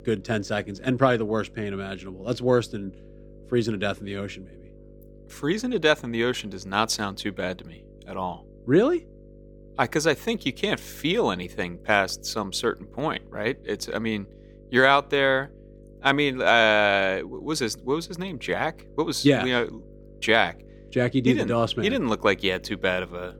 good ten seconds and probably the worst pain imaginable that's worse than freezing to death in the ocean maybe freezing to death in the ocean does not sound too bad to me at all really i because i think you can't feel anything past some certain point right it's i mean you're out there I mean, uh, what was his what was his name Jack? What was yeah you know, Jack? Jackie Dean Dawson. He didn't look like he had too bad of a